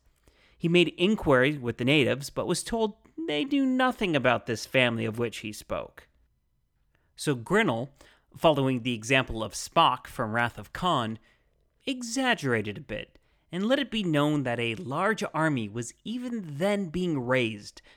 he made inquiries with the natives but was told. They knew nothing about this family of which he spoke. So Grinnell, following the example of Spock from Wrath of Khan, exaggerated a bit and let it be known that a large army was even then being raised